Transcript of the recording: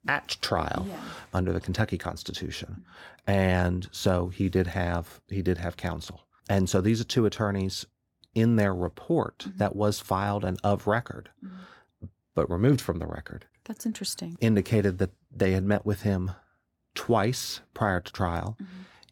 at trial yeah. under the Kentucky Constitution, mm-hmm. and so he did have he did have counsel. And so these are two attorneys in their report mm-hmm. that was filed and of record, mm-hmm. but removed from the record. That's interesting. Indicated that they had met with him twice prior to trial. Mm-hmm